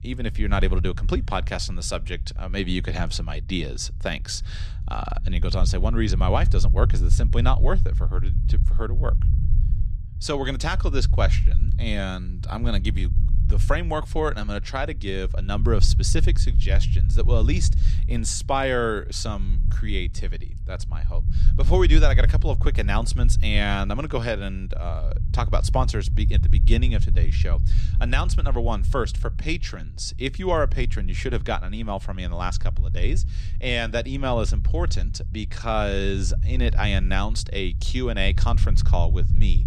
even if you're not able to do a complete podcast on the subject uh, maybe you could have some ideas thanks uh, and he goes on to say one reason my wife doesn't work is it's simply not worth it for her to, to for her to work so we're going to tackle this question and i'm going to give you The framework for it, and I'm going to try to give a number of specific suggestions that will at least inspire some creativity. That's my hope. Before we do that, I got a couple of quick announcements, and I'm going to go ahead and uh, talk about sponsors at the beginning of today's show. Announcement number one first, for patrons, if you are a patron, you should have gotten an email from me in the last couple of days. And that email is important because in it, I announced a QA conference call with me.